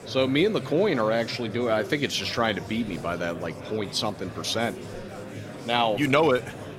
So, me and the coin are actually doing, I think it's just trying to beat me by that like point something percent. Now, you know it.